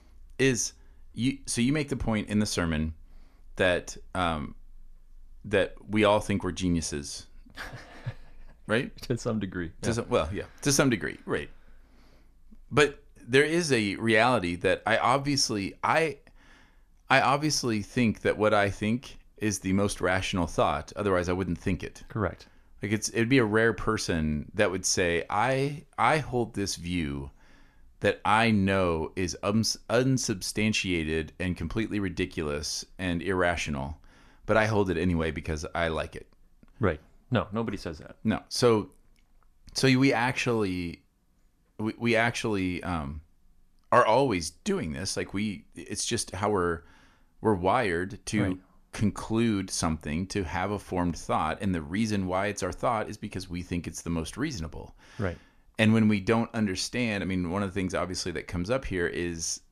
is you, so you make the point in the sermon that, um, that we all think we're geniuses, right? to some degree. Yeah. To some, well, yeah, to some degree, right. But there is a reality that I obviously, I, I obviously think that what I think, is the most rational thought otherwise i wouldn't think it correct like it's it'd be a rare person that would say i i hold this view that i know is unsubstantiated and completely ridiculous and irrational but i hold it anyway because i like it right no nobody says that no so so we actually we, we actually um, are always doing this like we it's just how we're we're wired to right. Conclude something to have a formed thought, and the reason why it's our thought is because we think it's the most reasonable. Right. And when we don't understand, I mean, one of the things obviously that comes up here is